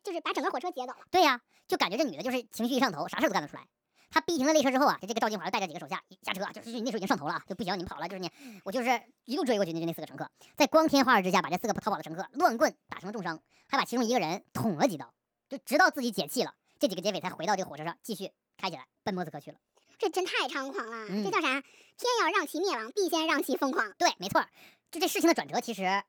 就是把整个火车劫走了。对呀、啊，就感觉这女的就是情绪一上头，啥事儿都干得出来。她逼停了列车之后啊，就这个赵金华又带着几个手下一下车，啊，就是就你那时候已经上头了啊，就不行，你们跑了，就是你，嗯、我就是。一路追过去，那就那四个乘客，在光天化日之下，把这四个逃跑的乘客乱棍打成了重伤，还把其中一个人捅了几刀，就直到自己解气了，这几个劫匪才回到这个火车上继续开起来，奔莫斯科去了。这真太猖狂了！这叫啥？天要让其灭亡，必先让其疯狂。对，没错，就这事情的转折，其实